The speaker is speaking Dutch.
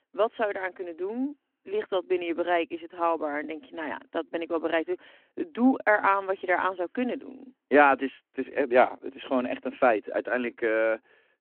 Wat zou je eraan kunnen doen? Ligt dat binnen je bereik? Is het haalbaar? En denk je, nou ja, dat ben ik wel bereid doen. Dus doe eraan wat je eraan zou kunnen doen. Ja het is, het is echt, ja, het is gewoon echt een feit. Uiteindelijk uh,